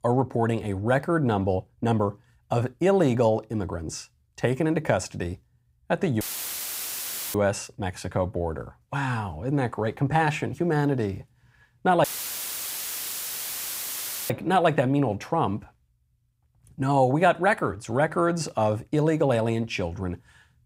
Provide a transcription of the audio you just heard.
are reporting a record number of illegal immigrants taken into custody at the US-Mexico border. Wow, isn't that great? Compassion, humanity. Not like not like that mean old Trump. No, we got records, records of illegal alien children